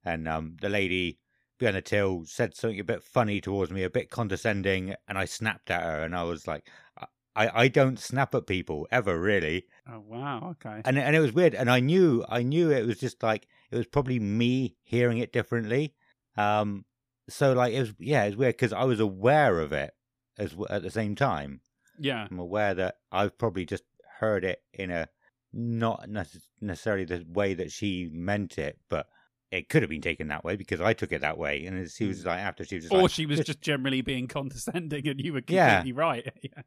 and um, the lady going to said something a bit funny towards me a bit condescending and I snapped at her and I was like I I don't snap at people ever really oh wow okay and and it was weird and I knew I knew it was just like it was probably me hearing it differently um so like it was yeah it was weird because I was aware of it as at the same time yeah I'm aware that I've probably just heard it in a not necessarily the way that she meant it but it could have been taken that way because I took it that way, and she was like after she was. Just or like, she was just generally being condescending, and you were completely yeah. right.